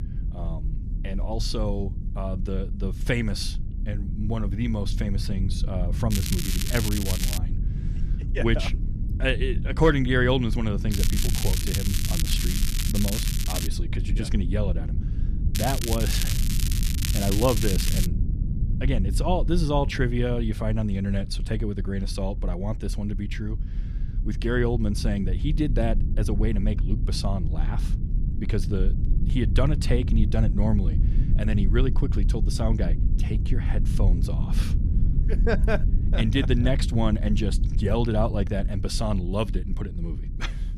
Um and also uh the the famous and one of the most famous things uh from this movie, the everyone line. yeah. Which uh, it, according to Gary Oldman is one of the things that people quote to him on the street the most, obviously because you're yeah. just going to yell it at him. That was, and I love this. And again, it's all this is all trivia you find on the internet, so take it with a grain of salt. But I want this one to be true, with Gary Oldman saying that he did that as a way to make Luke Besson laugh because the he had done a take and he had done it normally, and then he really quickly told the sound guy, "Take your headphones off." and did the next one and just yelled it out like that and basan loved it and put it in the movie